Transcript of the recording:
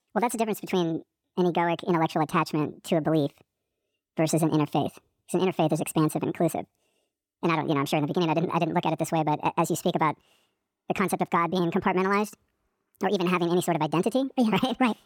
well that's the difference between an egoic intellectual attachment to a belief versus an inner faith because an inner faith is expansive and inclusive and i don't you know i'm sure in the beginning i didn't i didn't look at it this way but a- as you speak about the concept of god being compartmentalized or even having any sort of identity. Yeah, right. Right.